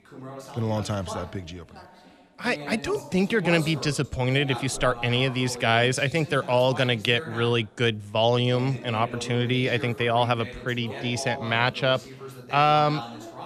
It's been a long time since so pick I picked you up I don't think you're going to be disappointed if you start any of these guys. I think they're all going to get really good volume and opportunity. I think they all have a pretty decent matchup. Um,